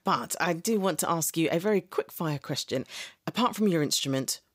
but I do want to ask you a very quick fire question. Apart from your instrument,